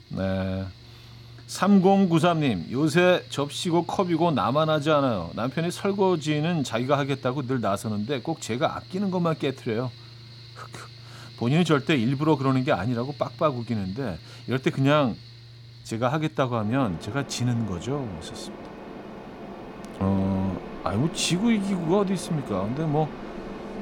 네. 3093님, 요새 접시고 컵이고 나만 하지 않아요. 남편이 설거지는 자기가 하겠다고 늘 나서는데 꼭 제가 아끼는 것만 깨트려요. 흑 본인이 절대 일부러 그러는 게 아니라고 빡빡 우기는데, 이럴 때 그냥 제가 하겠다고 하면 제가 지는 거죠. 하셨습니다. 어, 아이고, 지구 이기구가 어디 있습니까? 근데 뭐,